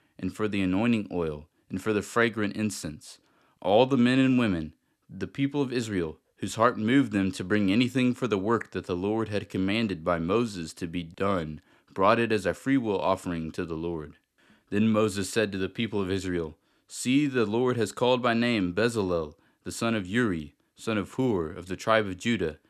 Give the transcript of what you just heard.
and for the anointing oil, and for the fragrant incense. All the men and women, the people of Israel, whose heart moved them to bring anything for the work that the Lord had commanded by Moses to be done, brought it as a freewill offering to the Lord. Then Moses said to the people of Israel, See, the Lord has called by name Bezalel, the son of Uri. Son of Hur, of the tribe of Judah,